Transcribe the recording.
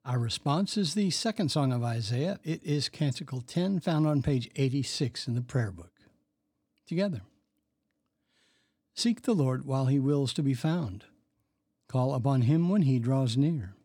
Our response is the second song of Isaiah. It is Canticle 10, found on page 86 in the prayer book. Together Seek the Lord while he wills to be found, call upon him when he draws near.